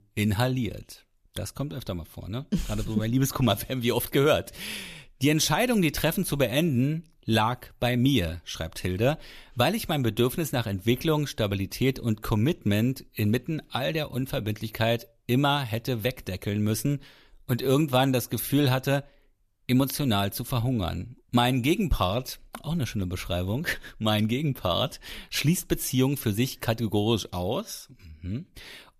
inhaliert. Das kommt öfter mal vor, ne? Gerade so mein Liebeskummer wie oft gehört. Die Entscheidung, die Treffen zu beenden lag bei mir, schreibt Hilde, weil ich mein Bedürfnis nach Entwicklung, Stabilität und Commitment inmitten all der Unverbindlichkeit immer hätte wegdeckeln müssen und irgendwann das Gefühl hatte, emotional zu verhungern. Mein Gegenpart, auch eine schöne Beschreibung, mein Gegenpart schließt Beziehungen für sich kategorisch aus